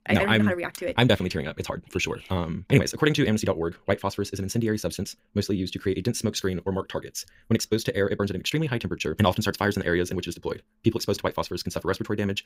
I, no, I don't I'm, even know how to react to it. I'm definitely tearing up. It's hard, for sure. Um, anyways, according to amnesty.org, white phosphorus is an incendiary substance mostly used to create a dense smoke screen or mark targets. When exposed to air, it burns at an extremely high temperature and often starts fires in the areas in which it is deployed. People exposed to white phosphorus can suffer respiratory damage,